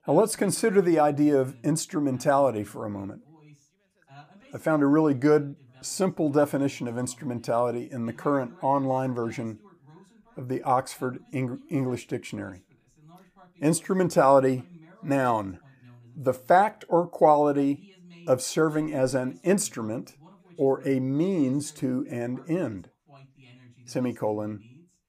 Now let's consider the idea of instrumentality for a moment. I found a really good, simple definition of instrumentality in the current online version of the Oxford Eng- English Dictionary. Instrumentality, noun, the fact or quality of serving as an instrument or a means to an end, semicolon,